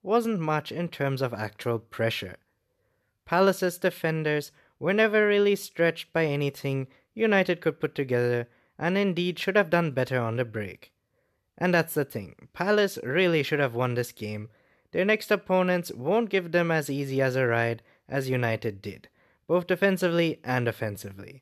wasn't much in terms of actual pressure. Palace's defenders were never really stretched by anything United could put together and indeed should have done better on the break. And that's the thing, Palace really should have won this game. Their next opponents won't give them as easy as a ride as United did, both defensively and offensively.